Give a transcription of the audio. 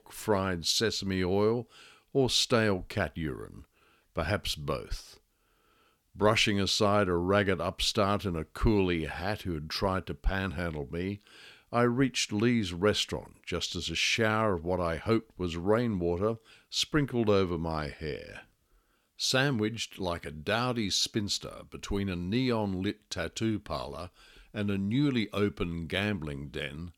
sesame oil or stale cat urine, perhaps both. Brushing aside a ragged upstart in a coolie hat who had tried to panhandle me, I reached Lee's restaurant just as a shower of what I hoped was rainwater sprinkled over my hair. Sandwiched like a dowdy spinster between a neon lit tattoo parlour and a newly opened gambling den,